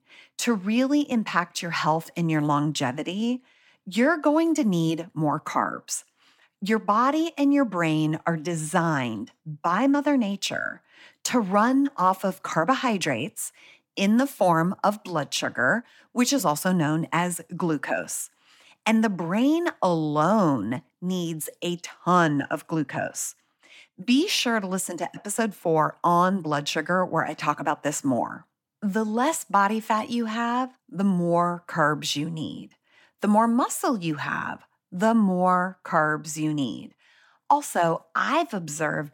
to really impact your health and your longevity, you're going to need more carbs. Your body and your brain are designed by Mother Nature to run off of carbohydrates. In the form of blood sugar, which is also known as glucose. And the brain alone needs a ton of glucose. Be sure to listen to episode four on blood sugar, where I talk about this more. The less body fat you have, the more carbs you need. The more muscle you have, the more carbs you need. Also, I've